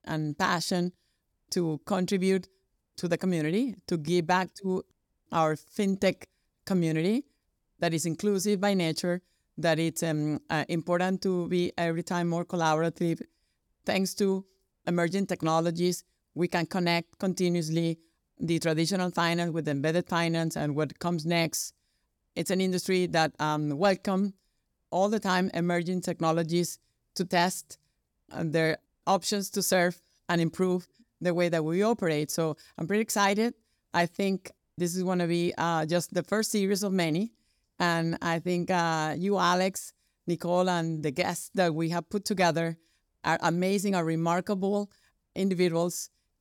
and passion to contribute to the community to give back to our fintech community that is inclusive by nature that it's um, uh, important to be every time more collaborative thanks to emerging technologies we can connect continuously the traditional finance with embedded finance and what comes next it's an industry that um, welcome all the time emerging technologies to test uh, their options to serve and improve the way that we operate so i'm pretty excited i think this is going to be uh, just the first series of many and I think uh, you, Alex, Nicole, and the guests that we have put together are amazing, are remarkable individuals